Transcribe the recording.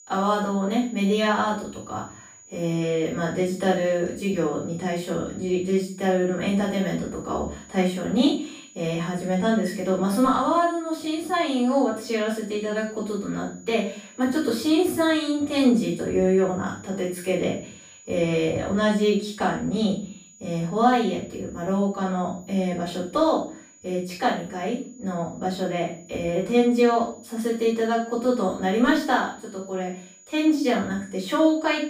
アワードをねメディアアートとか。えーまあ、デジタル事業に対象ジデジタルのエンターテインメントとかを対象に、えー、始めたんですけど、まあ、そのアワードの審査員を私やらせていただくこととなって、まあ、ちょっと審査員展示というような立て付けで、えー、同じ期間に、えー、ホワイエっていう、まあ、廊下の、えー、場所と。えー、地下2階の場所で、えー、展示をさせていたただくこととなりましたちょっとこれ展示ではなくて紹介っ